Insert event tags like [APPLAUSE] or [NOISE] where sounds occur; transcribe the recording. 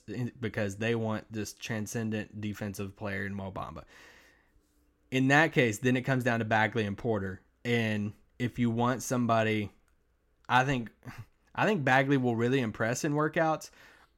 because they want this transcendent defensive player in mobamba. in that case, then it comes down to bagley and porter. and if you want somebody, i think. [LAUGHS] I think Bagley will really impress in workouts,